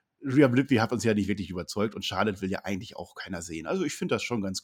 Wir haben hat uns ja nicht wirklich überzeugt und Charlotte will ja eigentlich auch keiner sehen. Also ich finde das schon ganz